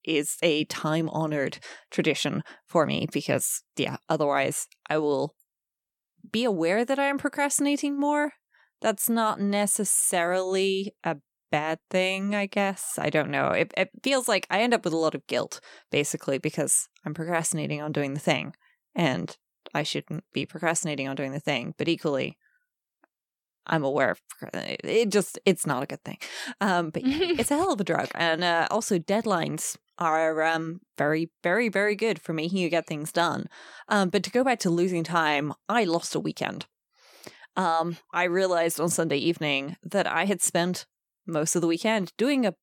is a time-honored tradition for me because, yeah, otherwise I will be aware that I am procrastinating more. That's not necessarily a bad thing, I guess. I don't know. It, it feels like I end up with a lot of guilt, basically, because I'm procrastinating on doing the thing and I shouldn't be procrastinating on doing the thing, but equally... I'm aware of it. Just it's not a good thing, um, but yeah, it's a hell of a drug. And uh, also, deadlines are um, very, very, very good for making you get things done. Um, but to go back to losing time, I lost a weekend. Um, I realized on Sunday evening that I had spent most of the weekend doing a